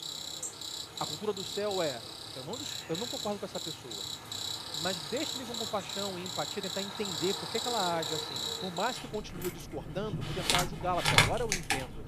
A cultura do céu é eu não, discu- eu não concordo com essa pessoa, mas deixe-me com compaixão e empatia tentar entender por que, é que ela age assim. Por mais que eu continue discordando, vou tentar ajudá-la, porque agora eu entendo.